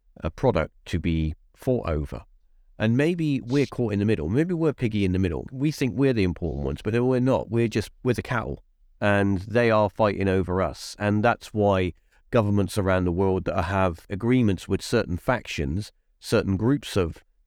a product to be fought over and maybe we're caught in the middle, maybe we're piggy in the middle. we think we're the important ones, but we're not. we're just we're the cattle. and they are fighting over us. and that's why governments around the world that have agreements with certain factions, certain groups of